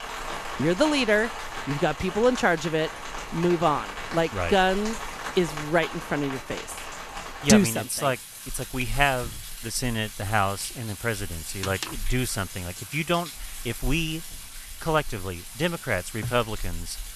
You're the leader. You've got people in charge of it. Move on. Like right. gun is right in front of your face. Yeah, do I mean, something. it's like it's like we have the Senate, the House, and the Presidency. Like, do something. Like, if you don't, if we collectively, Democrats, Republicans,